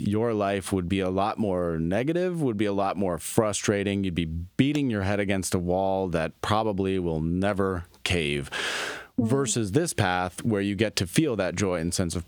your life would be a lot more negative, would be a lot more frustrating. You'd be beating your head against a wall that probably will never cave, versus this path where you get to feel that joy and sense of